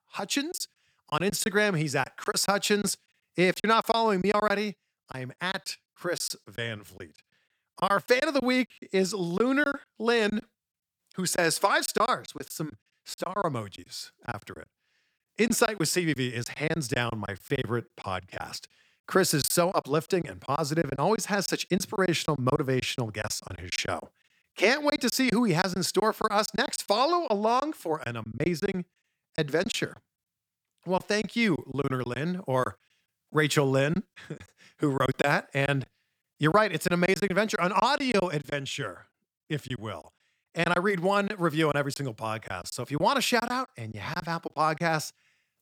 Hutchins. On Instagram, he's at Chris Hutchins. If you're not following me already, I'm at Chris Van Fleet. Our fan of the week is Lunar Lynn, who says five stars with some star emojis after it. Insight with CVV is hands down, my favorite podcast. Chris is so uplifting and positive and always has such inspirational motivational guests on his show. Can't wait to see who he has in store for us next. Follow along for an amazing adventure. Well, thank you, Lunar Lynn or Rachel Lynn, who wrote that. And you're right, it's an amazing adventure, an audio adventure, if you will. And I read one review on every single podcast. So if you want a shout out and you have Apple Podcasts,